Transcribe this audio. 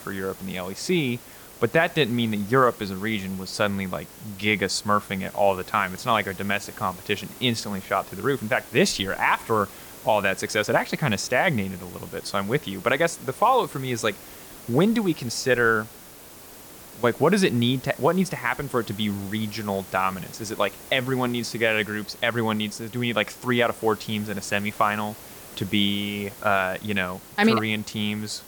for Europe and the LEC. But that didn't mean that Europe as a region was suddenly like giga smurfing it all the time. It's not like our domestic competition instantly shot through the roof. In fact, this year, after all that success, it actually kind of stagnated a little bit. So I'm with you. But I guess the follow up for me is like, when do we consider like what does it need to what needs to happen for it to be regional dominance is it like everyone needs to get out of groups everyone needs to do we need like three out of four teams in a semifinal to be uh you know i korean mean korean teams